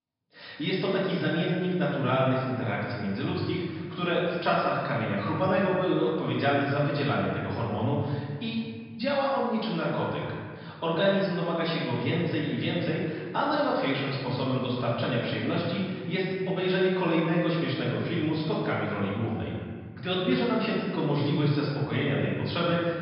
Jest to taki zamiennik naturalnych interakcji międzyludzkich, które w czasach kamienia chrupanego były odpowiedzialne za wydzielanie tego hormonu i. Działa on niczym narkotyk. Organizm domaga się go więcej i więcej, a najłatwiejszym sposobem dostarczenia przyjemności jest obejrzenie kolejnego śmiesznego filmu z kotkami w roli głównej. Gdy odbierze nam się tylko możliwość zaspokojenia tej potrzeby,